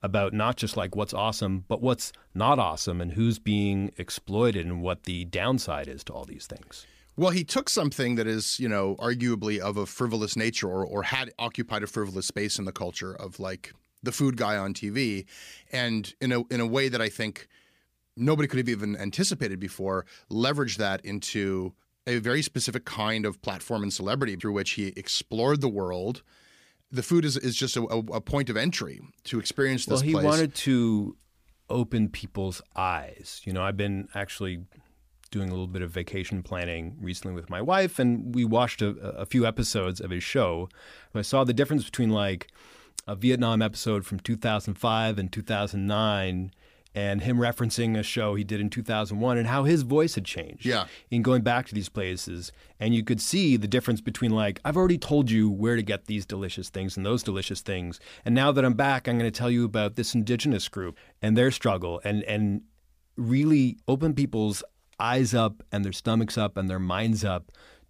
about not just like what's awesome but what's not awesome and who's being exploited and what the downside is to all these things well he took something that is you know arguably of a frivolous nature or, or had occupied a frivolous space in the culture of like the food guy on TV, and in a in a way that I think nobody could have even anticipated before, leveraged that into a very specific kind of platform and celebrity through which he explored the world. The food is is just a, a point of entry to experience the. Well, he place. wanted to open people's eyes. You know, I've been actually doing a little bit of vacation planning recently with my wife, and we watched a, a few episodes of his show. And I saw the difference between like a vietnam episode from 2005 and 2009 and him referencing a show he did in 2001 and how his voice had changed yeah. in going back to these places and you could see the difference between like i've already told you where to get these delicious things and those delicious things and now that i'm back i'm going to tell you about this indigenous group and their struggle and, and really open people's eyes up and their stomachs up and their minds up